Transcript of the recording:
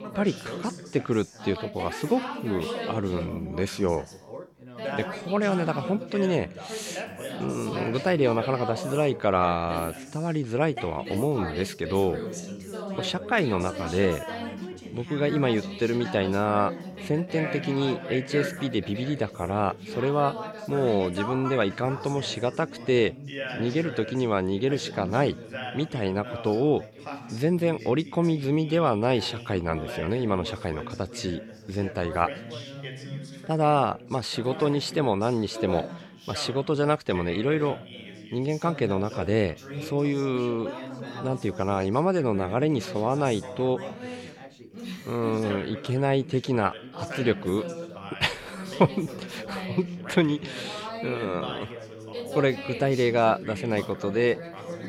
ぱりかかってくるっていうところがすごくあるんですよ。で、これはね、だから本当にねうん、具体例をなかなか出しづらいから伝わりづらいとは思うんですけど、こ社会の中で僕が今言ってるみたいな先天的に HSP でビビりだから、それはもう自分ではいかんともしがたくて、逃げる時には逃げるしかない、みたいなことを全然折り込み済みではない社会なんですよね。今の社会の形全体が。ただ、まあ仕事にしても何にしても、まあ仕事じゃなくてもね、いろいろ人間関係の中で、そういう、なんていうかな、今までの流れに沿わないと、うん、いけない的な圧力 本当に、うん。これ具体例が出せないことで